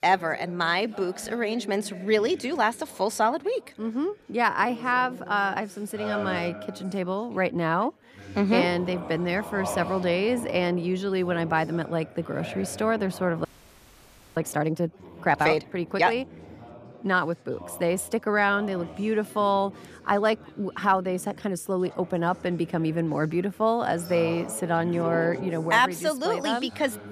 and my books arrangements really do last a full solid week. Mm-hmm. Yeah, I have uh, I have some sitting on my kitchen table right now. Mm-hmm. and they've been there for several days. And usually when I buy them at like the grocery store, they're sort of like starting to crap Fade. out pretty quickly. Yep. Not with books. They stick around. They look beautiful. I like how they kind of slowly open up and become even more beautiful as they sit on your, you know, wherever Absolutely, you them. because